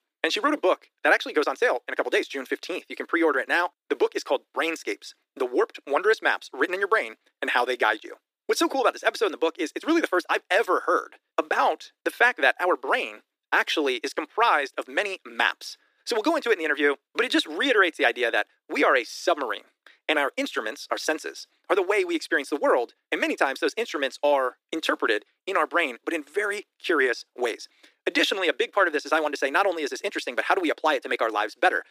and she wrote a book that actually goes on sale in a couple of days june 15th you can pre-order it now the book is called brainscapes the warped wondrous maps written in your brain and how they guide you. What's so cool about this episode in the book is it's really the first I've ever heard about the fact that our brain actually is comprised of many maps. So we'll go into it in the interview, but it just reiterates the idea that we are a submarine and our instruments, our senses, are the way we experience the world. And many times those instruments are interpreted in our brain, but in very Curious ways. Additionally, a big part of this is I wanted to say not only is this interesting, but how do we apply it to make our lives better?